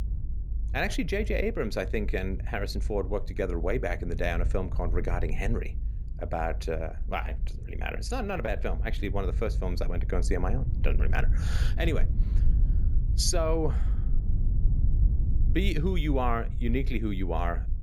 and actually, J.J. Abrams, I think, and Harrison Ford worked together way back in the day on a film called Regarding Henry. About, uh, well, it doesn't really matter. It's not, not a bad film. Actually, one of the first films I went to go and see on my own. It doesn't really matter. Anyway, so be who you are, uniquely who you are,